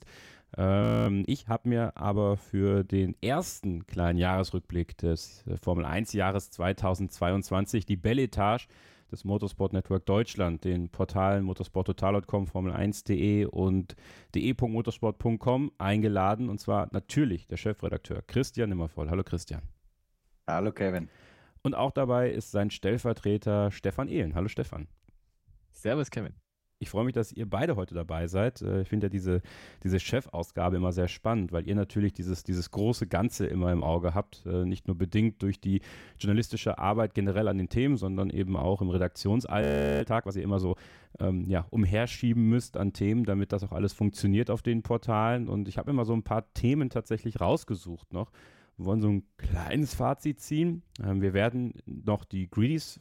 Ich habe mir aber für den ersten kleinen Jahresrückblick des Formel 1 Jahres 2022 die Belletage des Motorsport Network Deutschland, den Portalen Motorsport Formel 1.de und de.motorsport.com eingeladen und zwar natürlich der Chefredakteur Christian Nimmervoll. Hallo Christian. Hallo Kevin. Und auch dabei ist sein Stellvertreter Stefan Ehlen. Hallo Stefan. Servus, Kevin. Ich freue mich, dass ihr beide heute dabei seid. Ich finde ja diese, diese Chefausgabe immer sehr spannend, weil ihr natürlich dieses, dieses große Ganze immer im Auge habt. Nicht nur bedingt durch die journalistische Arbeit generell an den Themen, sondern eben auch im Redaktionsalltag, was ihr immer so ähm, ja, umherschieben müsst an Themen, damit das auch alles funktioniert auf den Portalen. Und ich habe immer so ein paar Themen tatsächlich rausgesucht noch wollen so ein kleines Fazit ziehen. Wir werden noch die Greedies